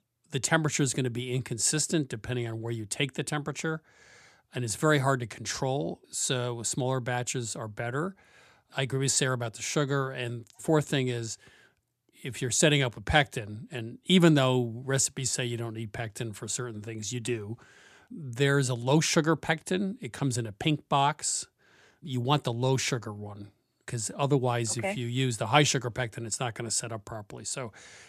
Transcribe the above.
the temperature is going to be inconsistent depending on where you take the temperature. And it's very hard to control. So smaller batches are better. I agree with Sarah about the sugar. And fourth thing is if you're setting up a pectin, and even though recipes say you don't need pectin for certain things, you do. There's a low sugar pectin. It comes in a pink box. You want the low sugar one because otherwise okay. if you use the high sugar pectin, it's not going to set up properly. So